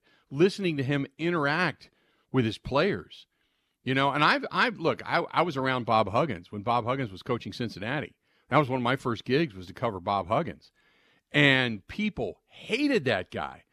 listening to him interact with his players you know and I've, I've, look, i have look i was around bob huggins when bob huggins was coaching cincinnati that was one of my first gigs was to cover bob huggins and people hated that guy